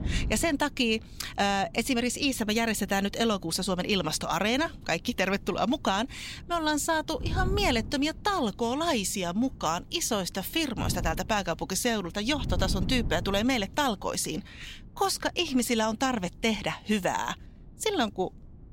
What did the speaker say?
Ja sen takia esimerkiksi Iissä järjestetään nyt elokuussa Suomen ilmastoareena. Kaikki tervetuloa mukaan. Me ollaan saatu ihan mielettömiä talkoolaisia mukaan isoista firmoista täältä pääkaupunkiseudulta. Johtotason tyyppejä tulee meille talkoisiin, koska ihmisillä on tarve tehdä hyvää. Silloin kun